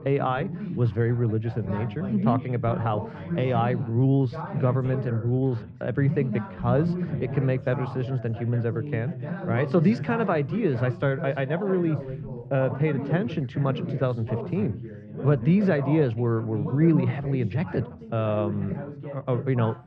AI was very religious in nature, mm-hmm. talking about how AI rules government and rules everything because it can make better decisions than humans ever can, right? So these kind of ideas, I started, I, I never really uh, paid attention too much in 2015, but these ideas were were really heavily injected. Um, you know,